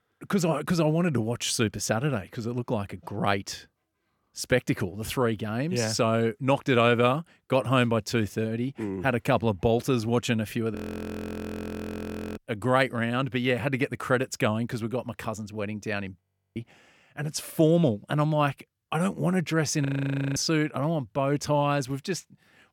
because I because I wanted to watch Super Saturday, because it looked like a great Spectacle, the three games. Yeah. So knocked it over. Got home by two thirty. Mm. Had a couple of bolters watching a few of the a great round, but yeah, had to get the credits going because we got my cousin's wedding down in and it's formal. And I'm like, I don't want to dress in suit. I don't want bow ties. We've just,